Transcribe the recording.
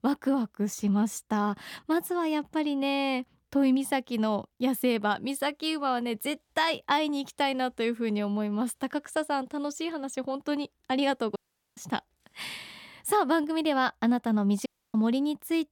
ワクワクしましたまずはやっぱりね遠い岬の野生馬岬馬はね絶対会いに行きたいなというふうに思います高草さん楽しい話本当にありがとうごした さあ番組ではあなたの身近森につい